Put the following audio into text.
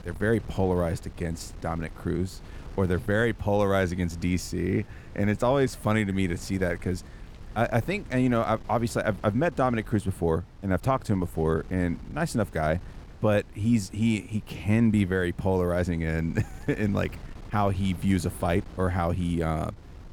they're very polarized against Dominic Cruz, or they're very polarized against DC, and it's always funny to me to see that because I, I think and you know I've, obviously I've I've met Dominic Cruz before and I've talked to him before and nice enough guy, but he's he he can be very polarizing in in like how he views a fight or how he. uh